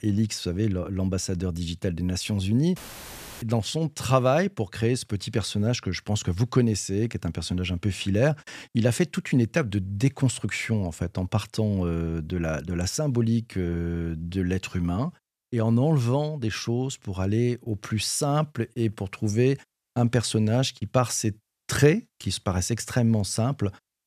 Elix, vous savez, l'ambassadeur digital des Nations Unies. dans son travail pour créer ce petit personnage que je pense que vous connaissez, qui est un personnage un peu filaire. Il a fait toute une étape de déconstruction en fait en partant euh, de, la, de la symbolique euh, de l'être humain et en enlevant des choses pour aller au plus simple et pour trouver un personnage qui par ses traits qui se paraissent extrêmement simples